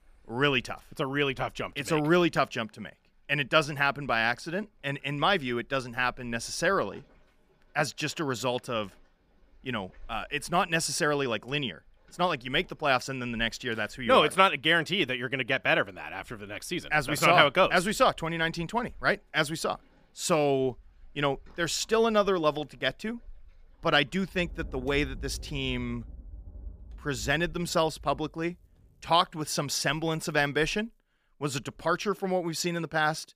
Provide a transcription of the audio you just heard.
really tough. It's a really tough jump. To it's make. a really tough jump to make. And it doesn't happen by accident. And in my view, it doesn't happen necessarily as just a result of, you know, uh, it's not necessarily like linear. It's not like you make the playoffs and then the next year that's who you no, are. No, it's not a guarantee that you're going to get better than that after the next season. As that's we saw not how it goes. As we saw, 2019 20, right? As we saw. So, you know, there's still another level to get to. But I do think that the way that this team presented themselves publicly, talked with some semblance of ambition, was a departure from what we've seen in the past.